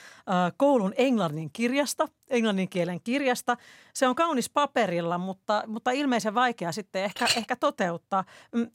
koulun englannin kirjasta, englannin kielen kirjasta. Se on kaunis paperilla, mutta, mutta ilmeisen vaikea sitten ehkä, ehkä toteuttaa.